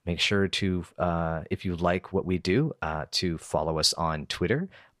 make sure to, uh, if you like what we do uh, to follow us on Twitter